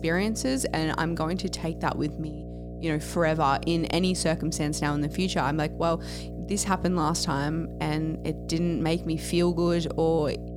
and I'm going to take that with me you know forever in any circumstance now in the future I'm like well this happened last time and it didn't make me feel good or